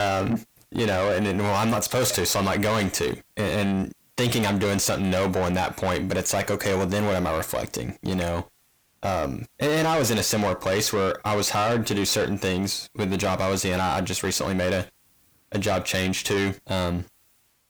you know, and, and well, I'm not supposed to, so I'm not going to. And thinking I'm doing something noble in that point, but it's like, okay, well, then what am I reflecting? You know, um, and, and I was in a similar place where I was hired to do certain things with the job I was in. I, I just recently made a, a job change to, um,